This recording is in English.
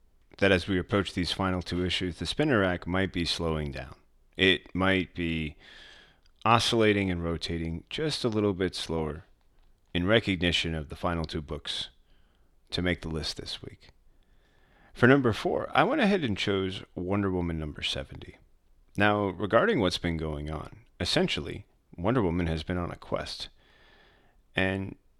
that as we approach these final two issues, the spinner rack might be slowing down. It might be oscillating and rotating just a little bit slower in recognition of the final two books to make the list this week. For number four, I went ahead and chose Wonder Woman number 70. Now, regarding what's been going on, essentially, Wonder Woman has been on a quest. And